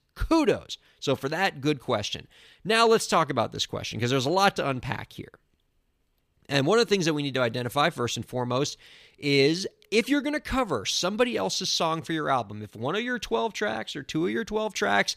Kudos. So, for that, good question. Now, let's talk about this question because there's a lot to unpack here. And one of the things that we need to identify first and foremost is if you're going to cover somebody else's song for your album, if one of your 12 tracks or two of your 12 tracks